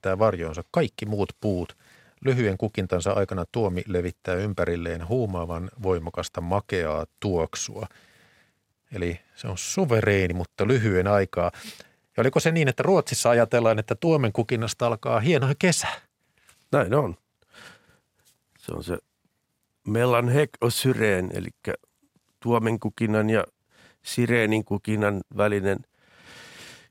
varjoonsa kaikki muut puut – Lyhyen kukintansa aikana Tuomi levittää ympärilleen huumaavan voimakasta makeaa tuoksua. Eli se on suvereeni, mutta lyhyen aikaa. Ja oliko se niin, että Ruotsissa ajatellaan, että Tuomen kukinnasta alkaa hieno kesä? Näin on. Se on se syreen, eli Tuomen kukinnan ja sireenin kukinnan välinen